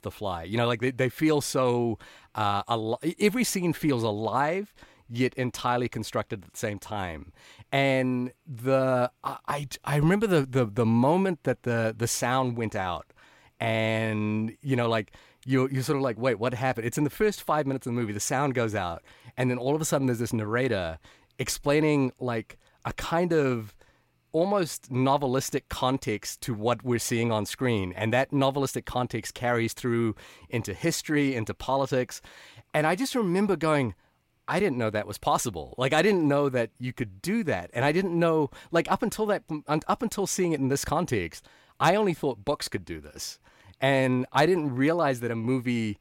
the fly you know like they they feel so uh al- every scene feels alive yet entirely constructed at the same time. And the I, I remember the, the, the moment that the the sound went out and you know like you you're sort of like, wait, what happened? It's in the first five minutes of the movie the sound goes out and then all of a sudden there's this narrator explaining like a kind of almost novelistic context to what we're seeing on screen. and that novelistic context carries through into history, into politics. And I just remember going, i didn't know that was possible like i didn't know that you could do that and i didn't know like up until that up until seeing it in this context i only thought books could do this and i didn't realize that a movie